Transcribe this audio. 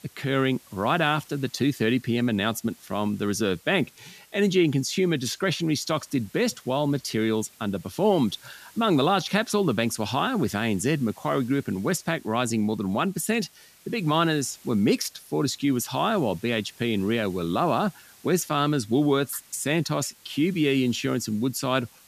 occurring right after the 2:30 p.m. announcement from the Reserve Bank energy and consumer discretionary stocks did best while materials underperformed among the large caps all the banks were higher with ANZ Macquarie Group and Westpac rising more than 1% the big miners were mixed Fortescue was higher while BHP and Rio were lower West Farmers, Woolworths, Santos, QBE Insurance, and Woodside